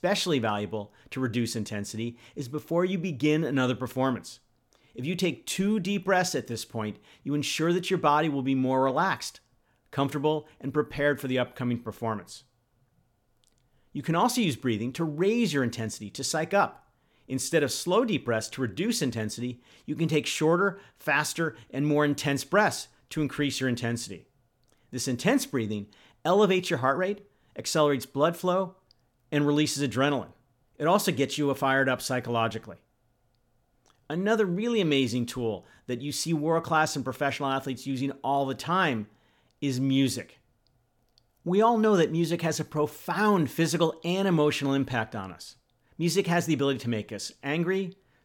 valuable to reduce intensity is before you begin another performance. If you take two deep breaths at this point, you ensure that your body will be more relaxed, comfortable, and prepared for the upcoming performance. You can also use breathing to raise your intensity to psych up. Instead of slow, deep breaths to reduce intensity, you can take shorter, faster, and more intense breaths to increase your intensity. This intense breathing elevates your heart rate, accelerates blood flow, and releases adrenaline. It also gets you fired up psychologically. Another really amazing tool that you see world class and professional athletes using all the time is music. We all know that music has a profound physical and emotional impact on us. Music has the ability to make us angry,